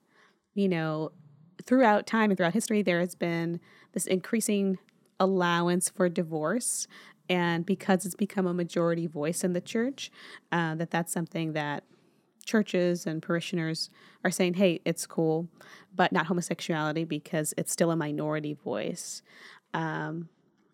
you know throughout time and throughout history there has been this increasing allowance for divorce and because it's become a majority voice in the church uh, that that's something that Churches and parishioners are saying, hey, it's cool, but not homosexuality because it's still a minority voice. Um,